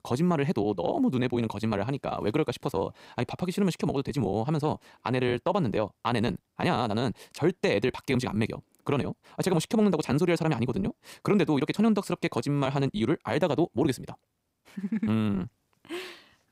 거짓말을 해도 너무 눈에 보이는 거짓말을 하니까 왜 그럴까 싶어서 아니, 밥하기 싫으면 시켜 먹어도 되지 뭐 하면서 아내를 떠봤는데요. 아내는 아냐 나는 절대 애들 밖에 음식 안 먹여 그러네요. 제가 뭐 시켜 먹는다고 잔소리할 사람이 아니거든요. 그런데도 이렇게 천연덕스럽게 거짓말하는 이유를 알다가도 모르겠습니다.